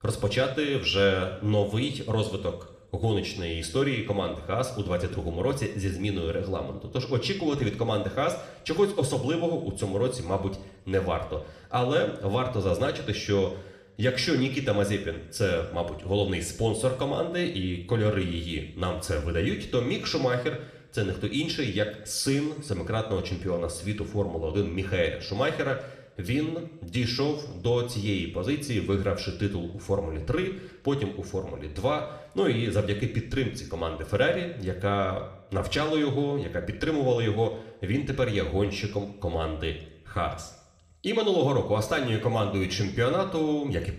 розпочати вже новий розвиток гоночної історії команди ХААС у 2022 році зі зміною регламенту, тож очікувати від команди ХААС чогось особливого у цьому році, мабуть, не варто, але варто зазначити, що. Якщо Нікіта Мазепін це, мабуть, головний спонсор команди, і кольори її нам це видають, то мік Шумахер це не хто інший, як син семикратного чемпіона світу Формули 1 Міхаеля Шумахера, він дійшов до цієї позиції, вигравши титул у Формулі 3, потім у Формулі 2. Ну і завдяки підтримці команди «Феррарі», яка навчала його, яка підтримувала його, він тепер є гонщиком команди Хас. І минулого року останньою командою чемпіонату, як і